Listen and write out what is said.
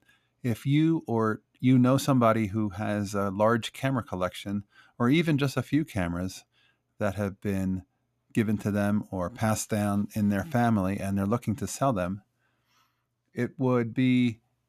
if you or you know somebody who has a large camera collection or even just a few cameras that have been... Given to them or passed down in their family, and they're looking to sell them, it would be